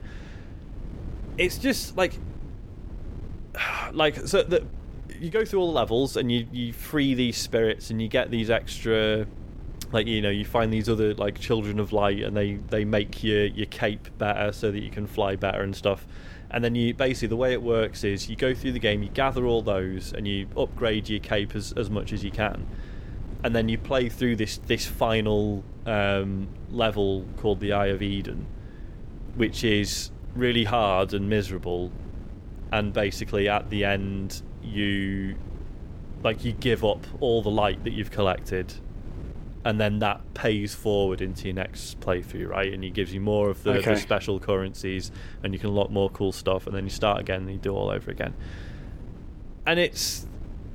it's just like, like, so the, you go through all the levels and you, you free these spirits and you get these extra, like you know, you find these other like children of light and they, they make your your cape better so that you can fly better and stuff. And then you basically the way it works is you go through the game, you gather all those and you upgrade your cape as, as much as you can. And then you play through this this final um, level called the Eye of Eden, which is really hard and miserable, and basically at the end you like you give up all the light that you've collected and then that pays forward into your next playthrough right and he gives you more of the, okay. the special currencies and you can lock more cool stuff and then you start again and you do all over again and it's